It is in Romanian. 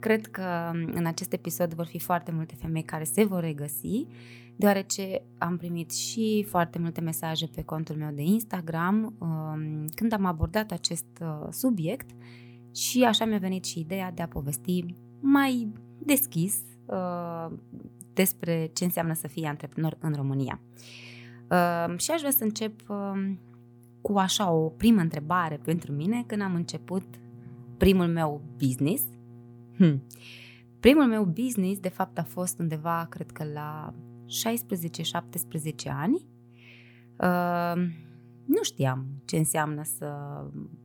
Cred că în acest episod vor fi foarte multe femei care se vor regăsi. Deoarece am primit și foarte multe mesaje pe contul meu de Instagram când am abordat acest subiect, și așa mi-a venit și ideea de a povesti mai deschis despre ce înseamnă să fii antreprenor în România. Și aș vrea să încep cu, așa, o primă întrebare pentru mine când am început primul meu business. Hmm. Primul meu business, de fapt, a fost undeva, cred că la. 16-17 ani, uh, nu știam ce înseamnă să